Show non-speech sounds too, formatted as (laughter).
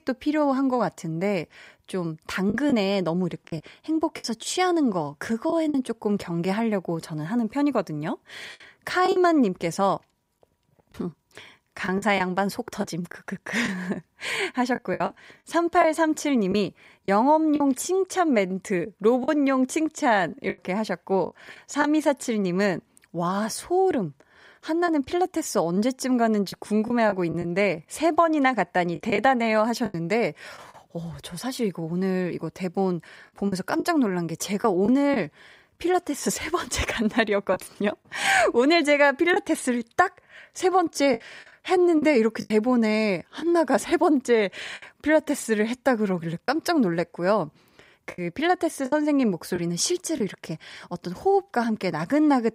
필요한 것 같은데, 좀 당근에 너무 이렇게 행복해서 취하는 거, 그거에는 조금 경계하려고 저는 하는 편이거든요. 카이만님께서 강사 양반 속 터짐. 크크크. (laughs) 하셨고요. 3837 님이 영업용 칭찬 멘트, 로봇용 칭찬 이렇게 하셨고 3247 님은 와 소름. 한나는 필라테스 언제쯤 갔는지 궁금해하고 있는데 세 번이나 갔다니 대단해요 하셨는데 어, 저 사실 이거 오늘 이거 대본 보면서 깜짝 놀란 게 제가 오늘 필라테스 세 번째 간 날이었거든요. (laughs) 오늘 제가 필라테스를 딱세 번째 했는데 이렇게 대본에 한나가 세 번째 필라테스를 했다 그러길래 깜짝 놀랐고요. 그 필라테스 선생님 목소리는 실제로 이렇게 어떤 호흡과 함께